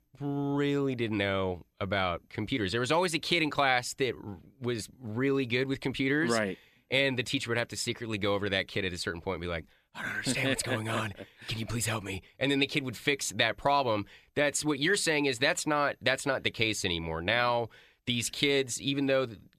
really didn't know about computers. There was always a kid in class that r- was really good with computers, right? And the teacher would have to secretly go over to that kid at a certain point and be like, "I don't understand what's going on. Can you please help me?" And then the kid would fix that problem. That's what you're saying is that's not that's not the case anymore. Now these kids, even though. The,